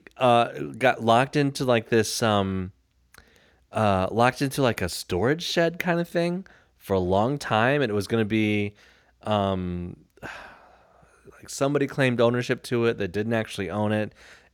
uh, got locked into like this, um, uh, locked into like a storage shed kind of thing for a long time. And it was going to be um, like somebody claimed ownership to it that didn't actually own it,